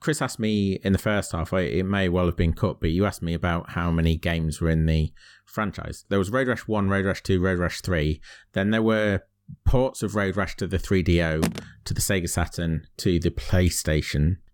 Chris asked me in the first half, it may well have been cut, but you asked me about how many games were in the franchise. There was Road Rash 1, Road Rash 2, Road Rash 3. Then there were ports of Road Rash to the 3DO, to the Sega Saturn, to the PlayStation.